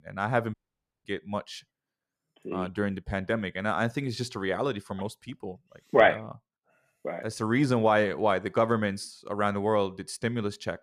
and I haven't get much uh, during the pandemic. And I think it's just a reality for most people. Like, right. Uh, but. that's the reason why, why the governments around the world did stimulus